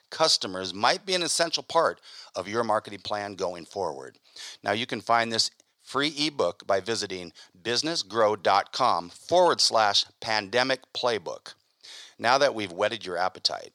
customers might be an essential part of your marketing plan going forward. Now, you can find this free ebook by visiting businessgrow.com forward slash pandemic playbook. Now that we've whetted your